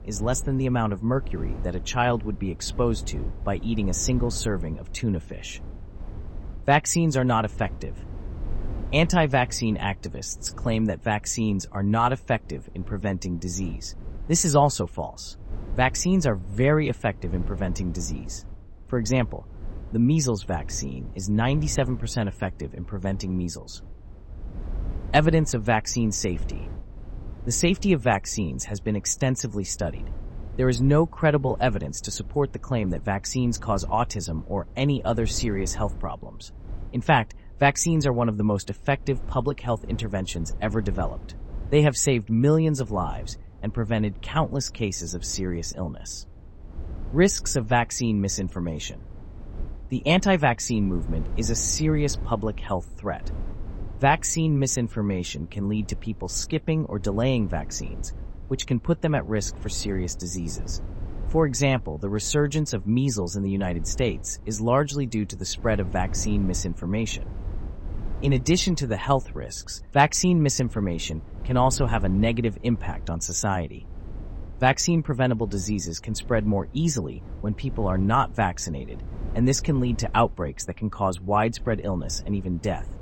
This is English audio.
is less than the amount of mercury that a child would be exposed to by eating a single serving of tuna fish. Vaccines are not effective. Anti-vaccine activists claim that vaccines are not effective in preventing disease. This is also false. Vaccines are very effective in preventing disease. For example, the measles vaccine is 97% effective in preventing measles. Evidence of vaccine safety The safety of vaccines has been extensively studied. There is no credible evidence to support the claim that vaccines cause autism or any other serious health problems. In fact, vaccines are one of the most effective public health interventions ever developed. They have saved millions of lives. And prevented countless cases of serious illness. Risks of Vaccine Misinformation The anti vaccine movement is a serious public health threat. Vaccine misinformation can lead to people skipping or delaying vaccines, which can put them at risk for serious diseases. For example, the resurgence of measles in the United States is largely due to the spread of vaccine misinformation. In addition to the health risks, vaccine misinformation can also have a negative impact on society. Vaccine preventable diseases can spread more easily when people are not vaccinated, and this can lead to outbreaks that can cause widespread illness and even death.